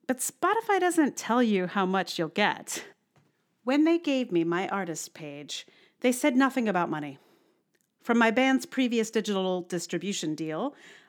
But Spotify doesn't tell you how much you'll get. When they gave me my artist page, they said nothing about money. From my band's previous digital distribution deal,